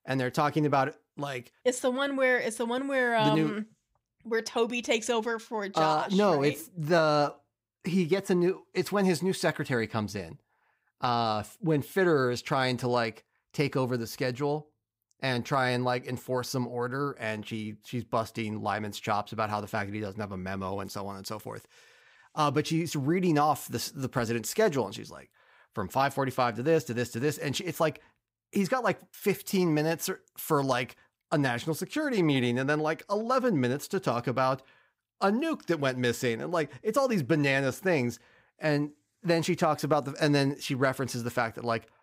and they're talking about like it's the one where it's the one where the um, new, where toby takes over for josh uh, no right? it's the he gets a new it's when his new secretary comes in uh, when fitter is trying to like take over the schedule and try and like enforce some order and she she's busting lyman's chops about how the faculty doesn't have a memo and so on and so forth uh, but she's reading off the, the president's schedule and she's like from 5.45 to this to this to this and she, it's like he's got like 15 minutes for like a national security meeting and then like 11 minutes to talk about a nuke that went missing and like it's all these bananas things and then she talks about the and then she references the fact that like